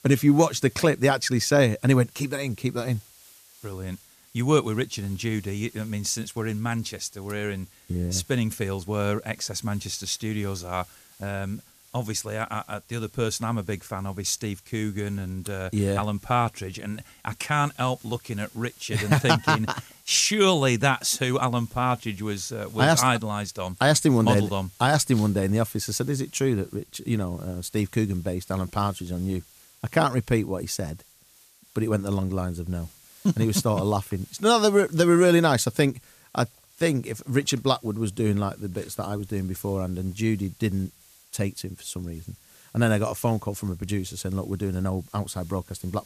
And if you watch the clip, they actually say it. And he went, "Keep that in. Keep that in." Brilliant. You work with Richard and Judy. I mean, since we're in Manchester, we're here in yeah. spinning fields where Excess Manchester studios are. Um, obviously, I, I, the other person I'm a big fan of is Steve Coogan and uh, yeah. Alan Partridge. And I can't help looking at Richard and thinking, surely that's who Alan Partridge was uh, was idolised on. I asked him one day. On. I asked him one day in the office. I said, "Is it true that Rich, you know uh, Steve Coogan based Alan Partridge on you?" I can't repeat what he said, but it went the long lines of no. and he was start of laughing. Said, no, they were they were really nice. I think I think if Richard Blackwood was doing like the bits that I was doing beforehand and Judy didn't take to him for some reason. And then I got a phone call from a producer saying look we're doing an old outside broadcasting